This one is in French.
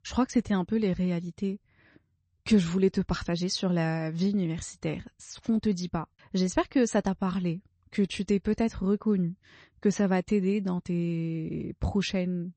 Je crois que c'était un peu les réalités que je voulais te partager sur la vie universitaire. Ce qu'on ne te dit pas. J'espère que ça t'a parlé, que tu t'es peut-être reconnu, que ça va t'aider dans tes